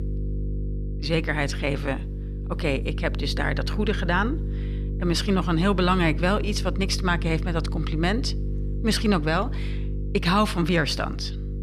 Zekerheid geven. Oké, okay, ik heb dus daar dat goede gedaan. En misschien nog een heel belangrijk wel iets wat niks te maken heeft met dat compliment. Misschien ook wel. Ik hou van weerstand.